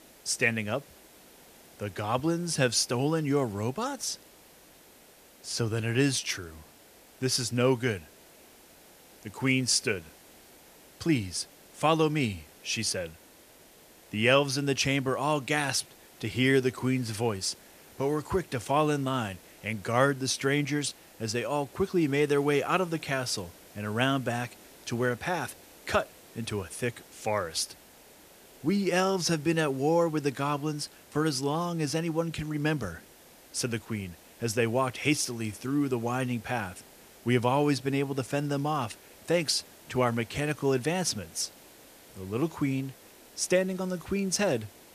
standing up. The goblins have stolen your robots? So then it is true. This is no good. The queen stood. Please, follow me, she said. The elves in the chamber all gasped to hear the queen's voice but were quick to fall in line and guard the strangers as they all quickly made their way out of the castle and around back to where a path cut into a thick forest we elves have been at war with the goblins for as long as anyone can remember said the queen as they walked hastily through the winding path we have always been able to fend them off thanks to our mechanical advancements the little queen standing on the queen's head